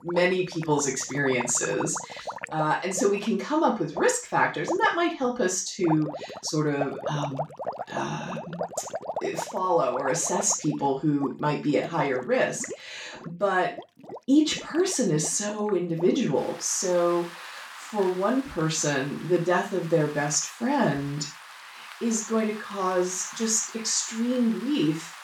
many people's experiences. Uh, and so we can come up with risk factors, and that might help us to sort of um, uh, follow or assess people who might be at higher risk. But each person is so individual. So for one person, the death of their best friend. Is going to cause just extreme grief